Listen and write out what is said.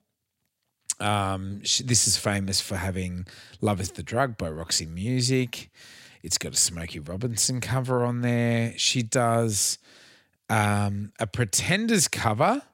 Um, she, this is famous for having "Love Is the Drug" by Roxy Music. It's got a Smokey Robinson cover on there. She does um, a Pretenders cover